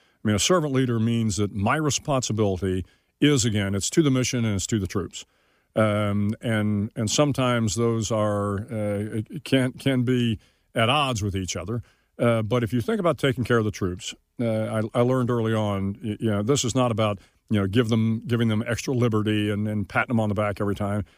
I mean, a servant leader means that my responsibility, is again it's to the mission and it's to the troops um, and, and sometimes those are uh, can, can be at odds with each other uh, but if you think about taking care of the troops uh, I, I learned early on you know, this is not about you know, give them, giving them extra liberty and, and patting them on the back every time